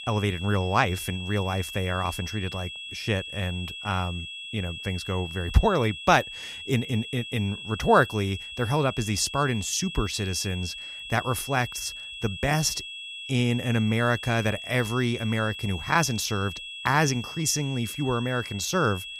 elevated in real life. In real life, they are often treated like shit, and um, you know things go very poorly. But in, in in rhetorically, they're held up as these Spartan super citizens that reflects the best in an America that every American who hasn't served, as increasingly fewer Americans serve,